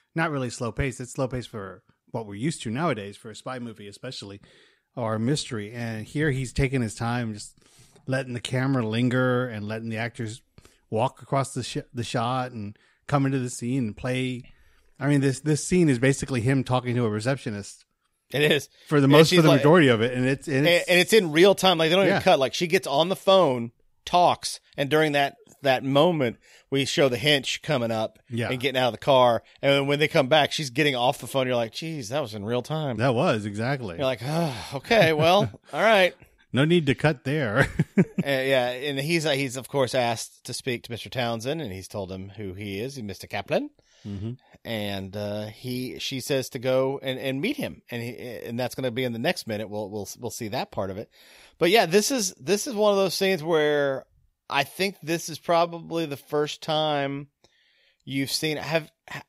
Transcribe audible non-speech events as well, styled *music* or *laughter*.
not really slow pace it's slow pace for what we're used to nowadays for a spy movie especially or mystery and here he's taking his time just letting the camera linger and letting the actors walk across the sh- the shot and come into the scene and play i mean this this scene is basically him talking to a receptionist it is for the and most of the majority like, of it and it's and it's, and it's and it's in real time like they don't yeah. even cut like she gets on the phone talks and during that that moment we show the hench coming up yeah. and getting out of the car and when they come back she's getting off the phone you're like jeez that was in real time that was exactly you're like oh okay well *laughs* all right no need to cut there *laughs* and, yeah and he's uh, he's of course asked to speak to Mr. Townsend and he's told him who he is he's Mr. Kaplan Mm-hmm. And uh, he, she says to go and, and meet him, and he, and that's going to be in the next minute. We'll we'll we'll see that part of it. But yeah, this is this is one of those scenes where I think this is probably the first time you've seen. Have